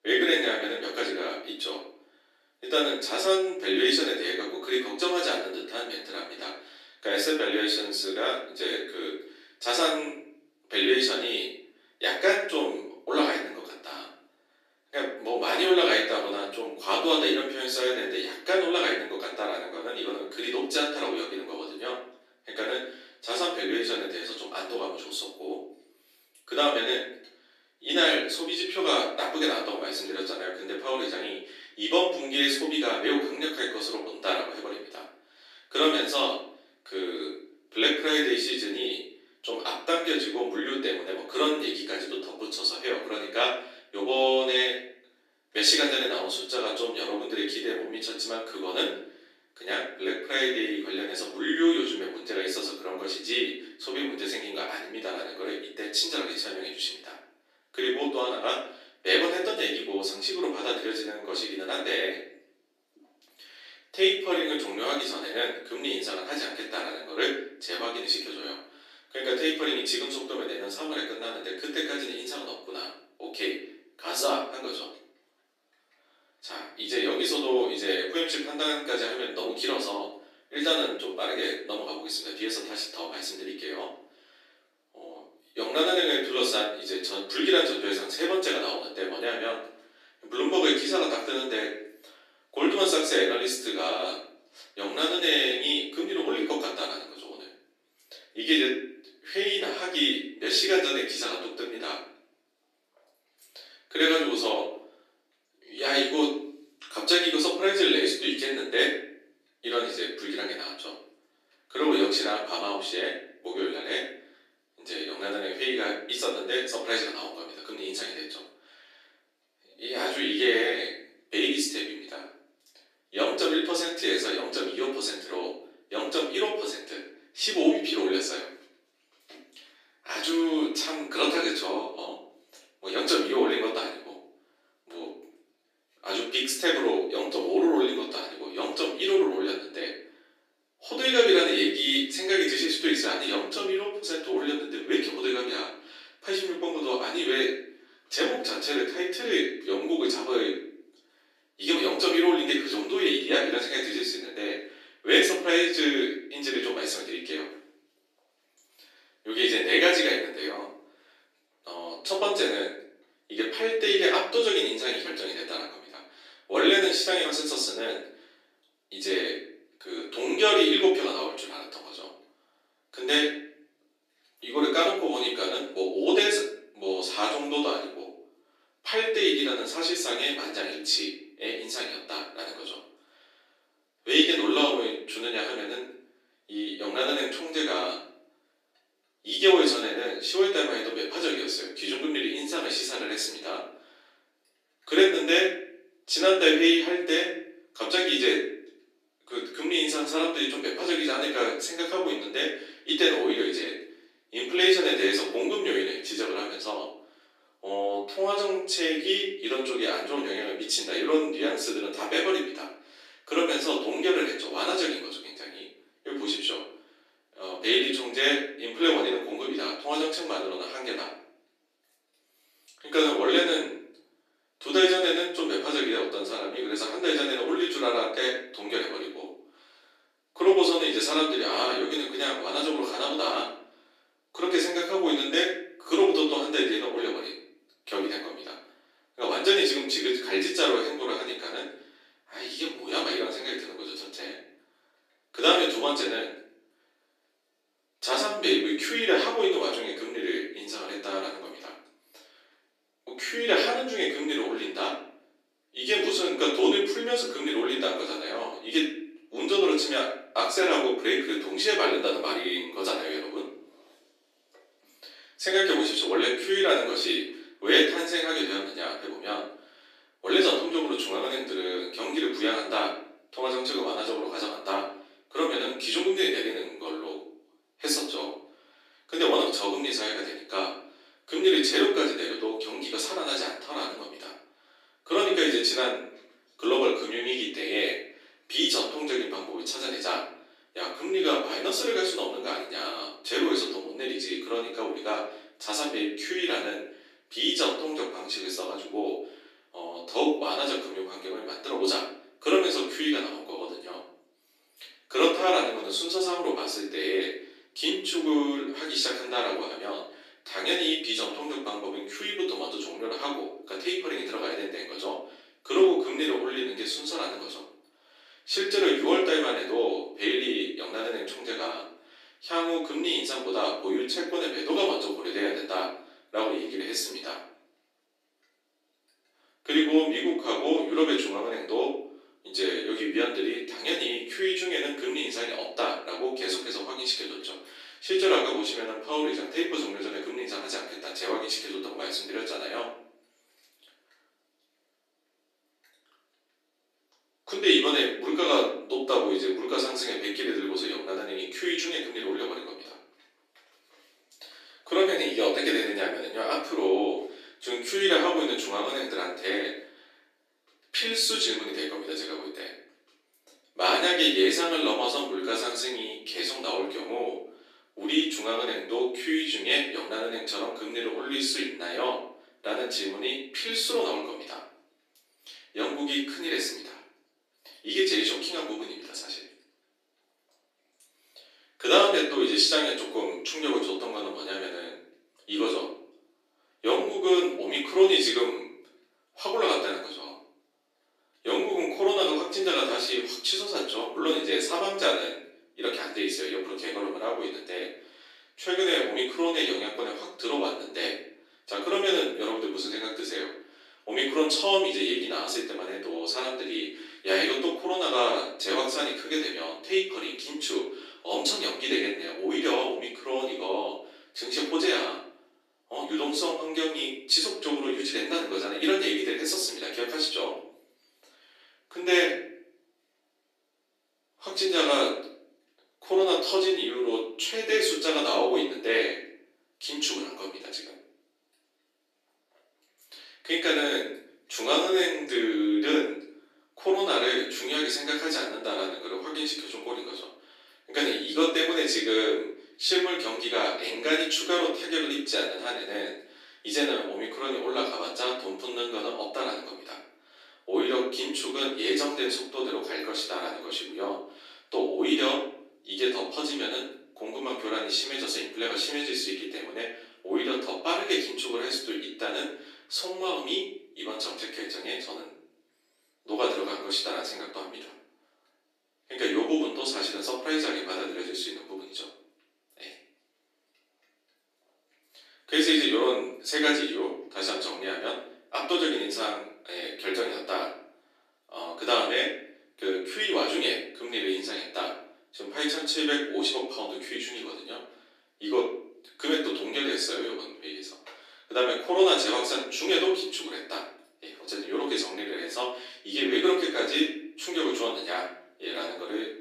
왜 그랬냐 하면 몇 가지가 있죠. 일단은 자산 밸류에이션에 대해 갖고 그리 걱정하지 않는 듯한 멘트를 합니다. 그니까 에스밸류에이션스가 이제 그 자산 밸류에이션이 약간 좀 올라가 있는 것 같다. 그니까 뭐 많이 올라가 있다거나 좀 과도하다 이런 표현을 써야 되는데 약간 올라가 있는 것 같다라는 거는 이거는 그리 높지 않다라고 여기는 거거든요. 그니까는 러 자산 밸류에이션에 대해서 좀 안도감을 줬었고 그 다음에는 이날 소비지표가 나쁘게 나왔다고 말씀드렸잖아요 근데 파울의장이 이번 분기에 소비가 매우 강력할 것으로 본다라고 해버립니다 그러면서 그 블랙 프라이데이 시즌이 좀 앞당겨지고 물류 때문에 뭐 그런 얘기까지도 덧붙여서 해요 그러니까 요번에 몇 시간 전에 나온 숫자가 좀 여러분들의 기대에 못 미쳤지만 그거는 그냥 블랙 프라이데이 관련해서 물류 요즘에 문제가 있어서 그런 것이지 소비에 문제 생긴 거 아닙니다라는 거를 이때 친절하게 설명해 주십니다. 그리고 또 하나가 매번 했던 얘기고 상식으로 받아들여지는 것이기는 한데 테이퍼링을 종료하기 전에는 금리 인상을 하지 않겠다라는 것을 재확인을 시켜줘요. 그러니까 테이퍼링이 지금 속도면 내년 3월에 끝나는데 그때까지는 인상은 없구나. 오케이. 가자! 한 거죠. 자, 이제 여기서도 이제 FMC 판단까지 하면 너무 길어서 일단은 좀 빠르게 넘어가 보겠습니다. 뒤에서 다시 더 말씀드릴게요. 어, 영란은행을 둘러싼 이제 전, 불길한 전조의 상세 번째가 나오는데 뭐냐면 블룸버그의 기사가 딱 뜨는데 골드만삭스 애널리스트가 영란은행이 금리를 올릴 것 같다라는 거죠 오늘 이게 이제 회의나 하기 몇 시간 전에 기사가 뚝 뜹니다 그래가지고서 야 이거 갑자기 이거 서프라이즈를 낼 수도 있겠는데 이런 이제 불길한 게 나왔죠 그러고 역시나 밤 9시에 목요일 날에 이제 영란은행 회의가 있었는데 서프라이즈가 나온 겁니다. 금리 인상이 됐죠. 예, 아주 이게 베이비 스텝입니다. 0.1%에서 0.25%로 0.15% 15BP로 올렸어요. 아주 참 그렇다 그죠? 어? 뭐0.25 올린 것도 아니고 뭐 아주 빅 스텝으로 0.5를 올린 것도 아니고 0.15를 올렸는데. 호들갑이라는 얘기 생각이 드실 수도 있어요. 아니 0.15% 올렸는데 왜 이렇게 호들갑이야? 86번 거도 아니 왜 제목 자체를 타이틀을 영국을 잡을 이게 뭐0.15 올린 게그 정도의 일이야? 이런 생각이 드실 수 있는데 왜 서프라이즈인지를 좀 말씀을 드릴게요. 여기 이제 네 가지가 있는데요. 어, 첫 번째는 이게 8대 1의 압도적인 인상이 결정이 됐다는 겁니다. 원래는 시장의 컨센서스는 이제 그 동결이 7표가 나올 줄 알았던 거죠. 근데 이거를 까놓고 보니까는 뭐 5대 뭐4 뭐4 정도도 아니고 8대 1이라는 사실상의 만장일치의 인상이었다라는 거죠. 왜 이게 놀라움을 주느냐 하면은 이 영란은행 총재가 2개월 전에는 10월 달만 해도 매파적이었어요. 기준금리를 인상을 시사를 했습니다. 그랬는데 지난달 회의할 때 갑자기 이제 그 금리 인상 사람들이 좀 매파적이지 않을까 생각하고 있는데 이때는 오히려 이제 인플레이션에 대해서 공급 요인을 지적을 하면서 어 통화정책이 이런 쪽에 안 좋은 영향을 미친다 이런 뉘앙스들은 다 빼버립니다 그러면서 동결을 했죠 완화적인 거죠 굉장히 이거 보십시오 어 베일리 총재 인플레 원인은 공급이다 통화정책만으로는 한계다 그러니까는 원래는 두달 전에는 좀 매파적이 었던 사람이, 그래서 한달 전에는 올릴 줄 알았는데, 동결해버리고, 그러고서는 이제 사람들이, 아, 여기는 그냥 완화적으로 가나보다, 그렇게 생각하고 있는데, 그로부터 또한달 뒤에는 올려버린, 격이 된 겁니다. 그러니까 완전히 지금 갈지자로 행보를 하니까는, 아, 이게 뭐야? 막 이런 생각이 드는 거죠, 첫째. 그 다음에 두 번째는, 자산 매입을 큐이를 하고 있는 와중에 금리를 인상을 했다라는 겁니다. Q.E.를 하는 중에 금리를 올린다. 이게 무슨? 그러니까 돈을 풀면서 금리를 올린다는 거잖아요. 이게 운전으로 치면 악셀하고 브레이크를 동시에 밟는다는 말인 거잖아요, 여러분. 생각해 보십시오. 원래 Q.E.라는 것이 왜 탄생하게 되었느냐 해보면 원래 전통적으로 중앙은행들은 경기를 부양한다. 통화 정책을 완화적으로 가져간다. 그러면은 기준금리 내리는 걸로 했었죠. 근데 워낙 저금리 사회가 되니까. 금리를 제로까지 내려도 경기가 살아나지 않다라는 겁니다. 그러니까 이제 지난 글로벌 금융위기 때에 비전통적인 방법을 찾아내자 야 금리가 마이너스를 갈 수는 없는 거 아니냐 제로에서 더못 내리지 그러니까 우리가 자산매입 q e 라는 비전통적 방식을 써가지고 어 더욱 완화적 금융환경을 만들어보자 그러면서 q e 가 나온 거거든요. 그렇다라는 거는 순서상으로 봤을 때에 긴축을 하기 시작한다라고 하면 당연히 이 비전통적 방법은 QE부터 먼저 종료를 하고 그러니까 테이퍼링이 들어가야 된다는 거죠. 그러고 금리를 올리는 게 순서라는 거죠. 실제로 6월 달만 해도 베일리 영란은행 총재가 향후 금리 인상보다 보유 채권의 매도가 먼저 고려돼야 된다라고 얘기를 했습니다. 그리고 미국하고 유럽의 중앙은행도 이제 여기 위원들이 당연히 QE 중에는 금리 인상이 없다라고 계속해서 확인시켜 줬죠 실제로 아까 보시면은 파월 의장 테이프 종료 전에 금리 인상 하지 않겠다 재확인 시켜줬다고 말씀드렸잖아요 근데 이번에 물가가 높다고 이제 물가 상승의 백길을 들고서 영란은행이 QE 중에 금리를 올려버린 겁니다 그러면 이게 어떻게 되느냐 하면요 앞으로 지금 QE를 하고 있는 중앙은행들한테 필수 질문이 될 겁니다. 제가 볼 때. 만약에 예상을 넘어선 물가 상승이 계속 나올 경우 우리 중앙은행도 QE 중에 영란은행처럼 금리를 올릴 수 있나요? 라는 질문이 필수로 나올 겁니다. 영국이 큰일 했습니다. 이게 제일 쇼킹한 부분입니다. 사실. 그 다음에 또 이제 시장에 조금 충격을 줬던 것은 뭐냐면은 이거죠. 영국은 오미크론이 지금 확 올라갔다는 거죠. 영국은 코로나가 확진자가 다시 확 취소 샀죠. 물론 이제 사망자는 이렇게 안돼 있어요. 옆으로 개걸음을 하고 있는데. 최근에 오미크론의 영향권에 확 들어왔는데. 자, 그러면은 여러분들 무슨 생각 드세요? 오미크론 처음 이제 얘기 나왔을 때만 해도 사람들이, 야, 이것도 코로나가 재확산이 크게 되면 테이퍼링, 긴축 엄청 연기되겠네. 오히려 오미크론 이거 증시 호재야. 어, 유동성 환경이 지속적으로 유지된다는 거잖아. 요 이런 얘기들 했었습니다. 기억하시죠? 근데 확진자가 코로나 터진 이후로 최대 숫자가 나오고 있는데 긴축을 한 겁니다 지금. 그러니까는 중앙은행들은 코로나를 중요하게 생각하지 않는다라는 걸를 확인시켜준 꼴인 거죠. 그러니까는 이것 때문에 지금 실물 경기가 앵간히 추가로 타격을 입지 않는 한에는 이제는 오미크론이 올라가봤자 돈 푸는 거는 없다라는 겁니다. 오히려 긴축은 예정된 속도대로 갈 것이다 라는 것이고요. 또 오히려 이게 더 퍼지면은 공급망 교란이 심해져서 인플레가 심해질 수 있기 때문에 오히려 더 빠르게 긴축을 할 수도 있다는 속마음이 이번 정책 결정에 저는 녹아 들어간 것이다 라는 생각도 합니다. 그러니까 요 부분도 사실은 서프라이즈하게 받아들여질 수 있는 부분이죠. 예. 그래서 이제 요런 세 가지 이유 다시 한번 정리하면 압도적인 인상의 결정이었다. 어, 그 다음에 그 QE 와중에 금리를 인상했다. 지금 8,750억 파운드 QE 중이거든요. 이거 금액도 동결이었어요 이번 회의에서. 그 다음에 코로나 재확산 중에도 긴축을 했다. 예, 어쨌든 이렇게 정리를 해서 이게 왜 그렇게까지 충격을 주었느냐 라는 것을